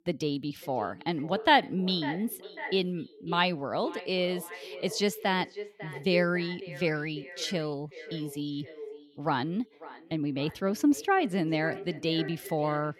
the day before. And what that means in my world is it's just that very, very chill, easy run. And we may throw some strides in there the day before.